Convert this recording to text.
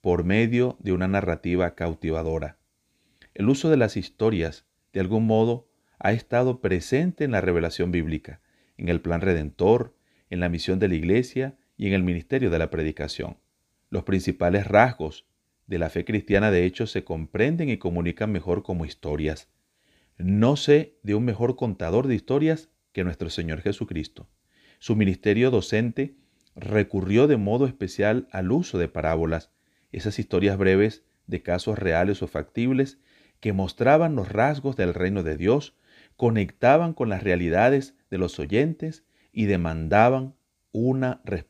por medio de una narrativa cautivadora. El uso de las historias, de algún modo, ha estado presente en la revelación bíblica, en el plan redentor, en la misión de la iglesia y en el ministerio de la predicación. Los principales rasgos de la fe cristiana, de hecho, se comprenden y comunican mejor como historias. No sé de un mejor contador de historias que nuestro Señor Jesucristo. Su ministerio docente recurrió de modo especial al uso de parábolas, esas historias breves de casos reales o factibles que mostraban los rasgos del reino de Dios, conectaban con las realidades de los oyentes y demandaban una